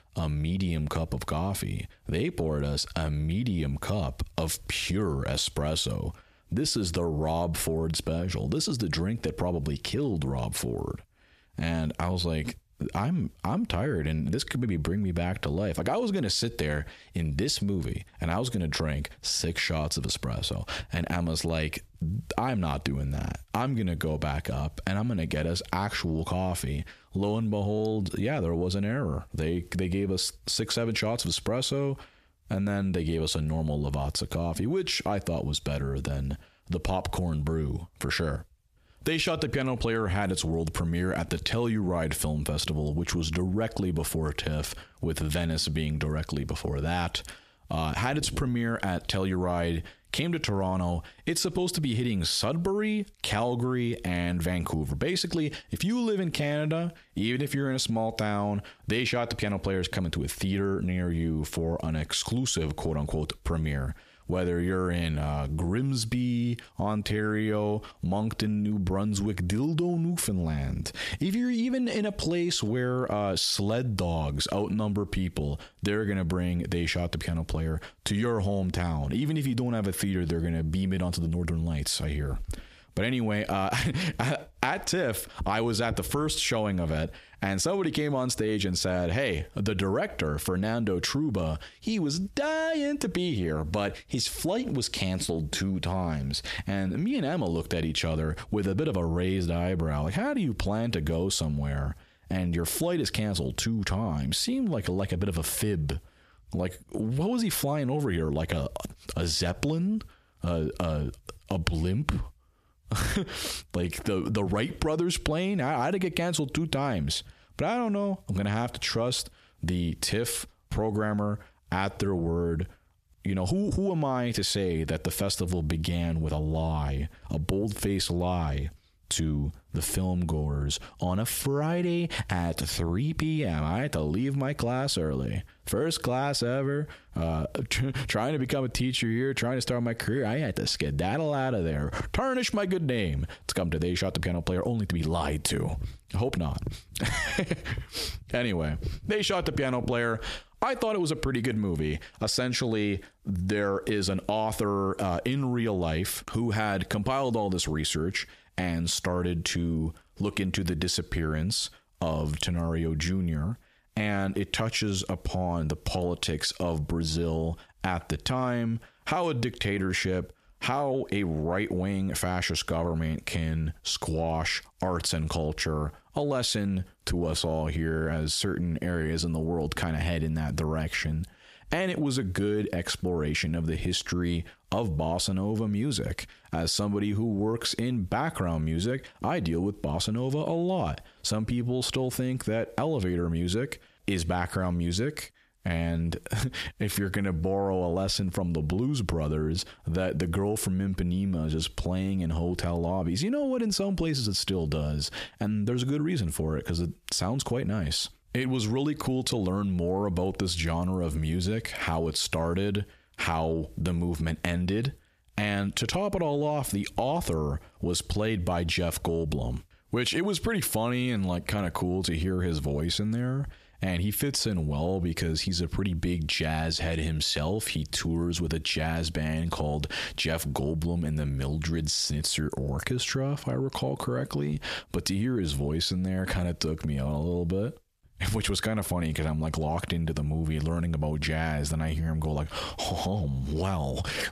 a medium cup of coffee. They poured us a medium cup of pure espresso. This is the Rob Ford special. This is the drink that probably killed Rob Ford. And I was like, I'm I'm tired and this could maybe bring me back to life. Like I was going to sit there in this movie and I was going to drink six shots of espresso. And Emma's like, I'm not doing that. I'm going to go back up and I'm going to get us actual coffee. Lo and behold, yeah, there was an error. They they gave us six seven shots of espresso. And then they gave us a normal lavazza coffee, which I thought was better than the popcorn brew, for sure. They shot the piano player, had its world premiere at the Telluride Film Festival, which was directly before TIFF, with Venice being directly before that. Uh, had its premiere at Telluride, came to Toronto. It's supposed to be hitting Sudbury, Calgary, and Vancouver. Basically, if you live in Canada, even if you're in a small town, they shot the piano player coming to a theater near you for an exclusive quote-unquote premiere whether you're in uh, grimsby ontario moncton new brunswick dildo newfoundland if you're even in a place where uh, sled dogs outnumber people they're going to bring they shot the piano player to your hometown even if you don't have a theater they're going to beam it onto the northern lights i hear but anyway uh, at tiff i was at the first showing of it and somebody came on stage and said, "Hey, the director Fernando Truba, he was dying to be here, but his flight was canceled two times." And me and Emma looked at each other with a bit of a raised eyebrow like, "How do you plan to go somewhere and your flight is canceled two times?" seemed like a, like a bit of a fib. Like, what was he flying over here like a a zeppelin, a a, a blimp? like the the Wright brothers plane? I, I had to get canceled two times. But I don't know. I'm gonna to have to trust the TIFF programmer at their word. You know who, who? am I to say that the festival began with a lie, a bold-faced lie, to the filmgoers on a Friday at 3 p.m. I had to leave my class early, first class ever. Uh, t- trying to become a teacher here, trying to start my career. I had to skedaddle out of there, tarnish my good name. It's come to they shot the piano player only to be lied to. Hope not. anyway, They Shot the Piano Player. I thought it was a pretty good movie. Essentially, there is an author uh, in real life who had compiled all this research and started to look into the disappearance of Tenario Junior, and it touches upon the politics of Brazil at the time, how a dictatorship, how a right-wing fascist government can squash arts and culture, a lesson to us all here, as certain areas in the world kind of head in that direction. And it was a good exploration of the history of bossa nova music. As somebody who works in background music, I deal with bossa nova a lot. Some people still think that elevator music is background music and if you're going to borrow a lesson from the blues brothers that the girl from Mimpanema is just playing in hotel lobbies you know what in some places it still does and there's a good reason for it cuz it sounds quite nice it was really cool to learn more about this genre of music how it started how the movement ended and to top it all off the author was played by Jeff Goldblum which it was pretty funny and like kind of cool to hear his voice in there and he fits in well because he's a pretty big jazz head himself he tours with a jazz band called jeff Goldblum and the mildred Snitzer orchestra if i recall correctly but to hear his voice in there kind of took me out a little bit which was kind of funny because i'm like locked into the movie learning about jazz then i hear him go like oh well